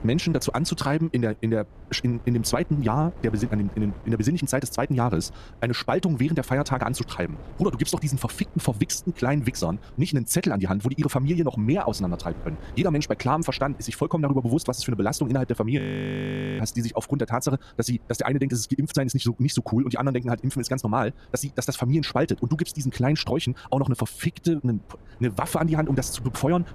Menschen dazu anzutreiben, in, der, in, der, in, in dem zweiten Jahr der, in, den, in der besinnlichen Zeit des zweiten Jahres eine Spaltung während der Feiertage anzutreiben. Bruder, du gibst doch diesen verfickten, verwichsten, kleinen Wichsern nicht einen Zettel an die Hand, wo die ihre Familie noch mehr auseinandertreiben können. Jeder Mensch bei klarem Verstand ist sich vollkommen darüber bewusst, was es für eine Belastung innerhalb der Familie hast, die sich aufgrund der Tatsache, dass sie, dass der eine denkt, dass es ist geimpft sein, ist nicht so, nicht so cool, und die anderen denken halt, impfen ist ganz normal, dass sie, dass das Familien spaltet. Und du gibst diesen kleinen Sträuchen auch noch eine verfickte, einen, eine Waffe an die Hand, um das zu befeuern?